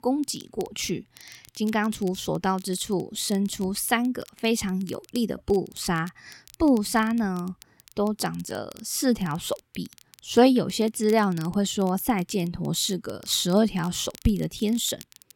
攻击过去。金刚杵所到之处，伸出三个非常有力的布沙，布沙呢都长着四条手臂，所以有些资料呢会说赛剑陀是个十二条手臂的天神